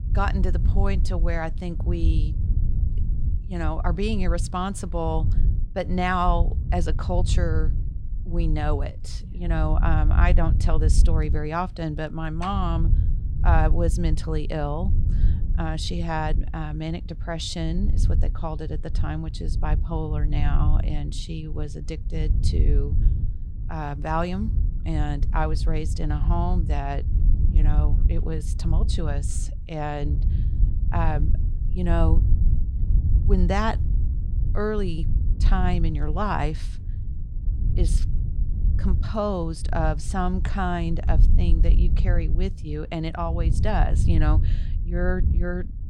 gotten to the point to where i think we you know are being irresponsible but now as a culture we know it. You know, um, I don't tell this story very often, but my mom uh, was mentally ill. Uh, she had uh, manic depression, is what they called it at the time, which is bipolar now. And she was addicted to uh, Valium. And I was raised in a home that, you know, it was tumultuous. And, um, you know, when that early time in your life is. Composed of some kind of thing that you carry with you, and it always does. You know, your your